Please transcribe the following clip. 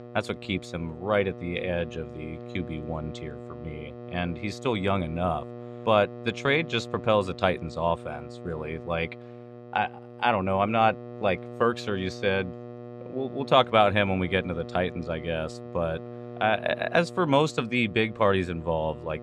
that's what keeps him right at the edge of the QB1 tier for me. And he's still young enough. But the trade just propels the Titans' offense, really. Like, I, I don't know I'm not like or you said we'll we'll talk about him when we get into the Titans I guess but uh, as for most of the big parties involved